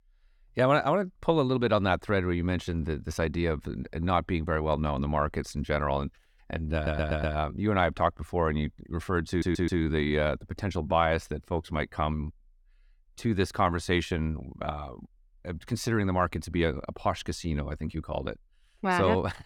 Yeah, I want to pull a little bit on that thread where you mentioned this idea of not being very well known in the markets in general, and and uh, you and I have talked before, and you referred to the uh, the potential bias that folks might come to this conversation uh, considering the market to be a a posh casino. I think you called it. So,